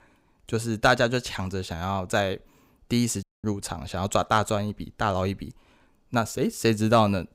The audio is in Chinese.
就是大家就抢着想要在第一时入场，想要抓大赚一笔、大捞一笔。那谁谁知道呢